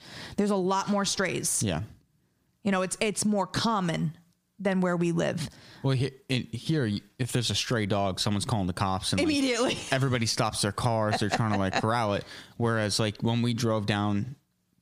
There's a lot more strays. Yeah, you know it's it's more common than where we live. Well, he, in, here if there's a stray dog, someone's calling the cops and, immediately. Like, everybody stops their cars. So they're trying to like corral it. Whereas like when we drove down